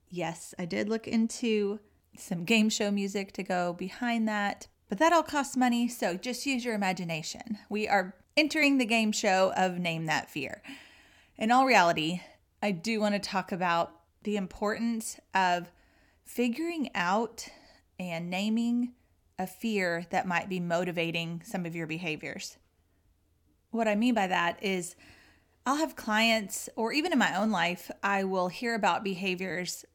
Yes, I did look into some game show music to go behind that, but that all costs money. So just use your imagination. We are entering the game show of Name That Fear. In all reality, I do wanna talk about the importance of figuring out and naming. A fear that might be motivating some of your behaviors. What I mean by that is, I'll have clients, or even in my own life, I will hear about behaviors